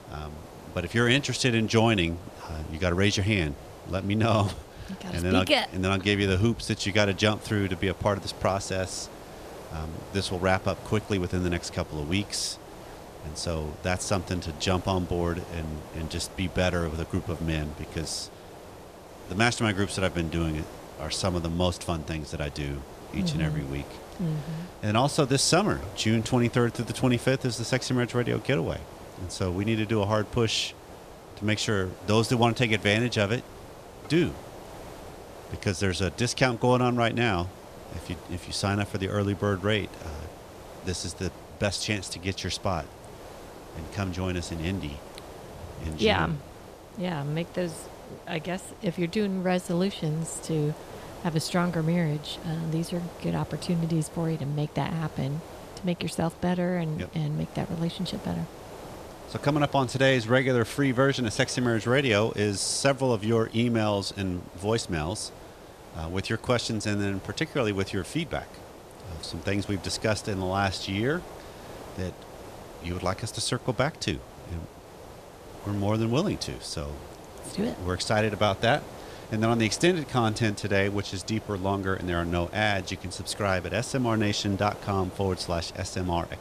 but if you're interested in joining, uh, you got to raise your hand, let me know, you gotta and, speak then it. and then I'll give you the hoops that you got to jump through to be a part of this process. Um, this will wrap up quickly within the next couple of weeks. And so that's something to jump on board and, and just be better with a group of men because the mastermind groups that I've been doing are some of the most fun things that I do each mm-hmm. and every week. Mm-hmm. And also this summer, June 23rd through the 25th, is the Sexy Marriage Radio Getaway. And so we need to do a hard push to make sure those that want to take advantage of it do because there's a discount going on right now. If you if you sign up for the early bird rate, uh, this is the best chance to get your spot and come join us in Indy. In June. Yeah, yeah. Make those. I guess if you're doing resolutions to have a stronger marriage, uh, these are good opportunities for you to make that happen, to make yourself better, and, yep. and make that relationship better. So, coming up on today's regular free version of Sexy Marriage Radio is several of your emails and voicemails. Uh, with your questions and then particularly with your feedback of uh, some things we've discussed in the last year that you would like us to circle back to and we're more than willing to so let's do it we're excited about that and then on the extended content today which is deeper longer and there are no ads you can subscribe at smrnation.com forward slash smr